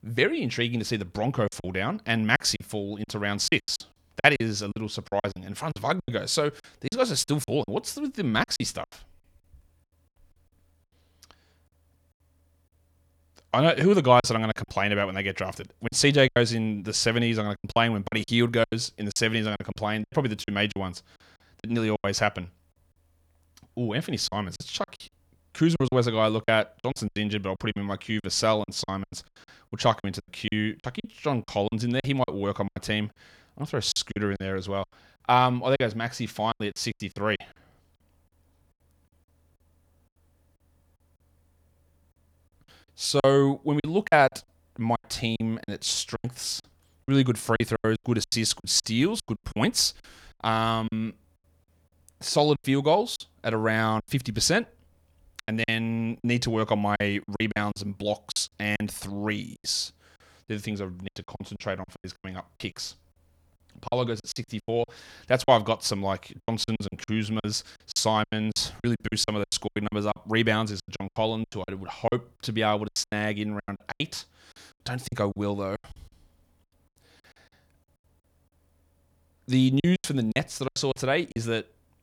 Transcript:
Very intriguing to see the Bronco fall down and Maxi fall into round six. That is a little surprising. And Franz Wagner goes. So these guys are still falling. What's with the Maxi stuff? I know who are the guys that I'm going to complain about when they get drafted. When CJ goes in the 70s, I'm going to complain. When Buddy Heald goes in the 70s, I'm going to complain. They're probably the two major ones that nearly always happen. Oh, Anthony Simons. That's Chuck Kuzma was always a guy I look at. Johnson's injured, but I'll put him in my queue. Vassell and Simons. We'll chuck him into the queue. Chucky John Collins in there. He might work on my team. I'm gonna throw Scooter in there as well. Um, oh, there goes Maxi finally at 63. So when we look at my team and its strengths, really good free throws, good assists, good steals, good points. Um, solid field goals at around fifty percent. And then need to work on my rebounds and blocks and threes. They're the things I need to concentrate on for these coming up picks. Apollo goes at 64. That's why I've got some like Johnson's and Kuzma's Simons. Really boost some of those scoring numbers up. Rebounds is a John Collins, who I would hope to be able to snag in round eight. Don't think I will though. The news from the Nets that I saw today is that